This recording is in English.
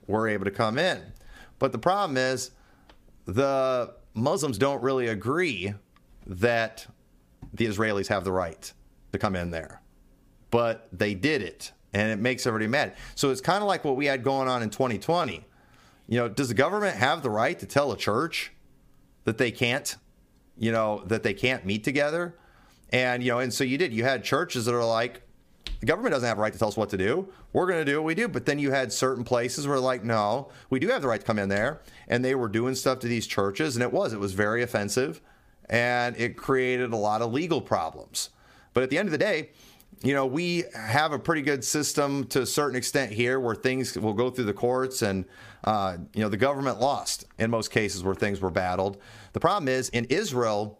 we're able to come in but the problem is the muslims don't really agree that the israelis have the right to come in there but they did it and it makes everybody mad so it's kind of like what we had going on in 2020 you know does the government have the right to tell a church that they can't you know that they can't meet together and you know and so you did you had churches that are like the government doesn't have a right to tell us what to do we're going to do what we do but then you had certain places where like no we do have the right to come in there and they were doing stuff to these churches and it was it was very offensive and it created a lot of legal problems but at the end of the day you know, we have a pretty good system to a certain extent here where things will go through the courts, and, uh, you know, the government lost in most cases where things were battled. The problem is in Israel,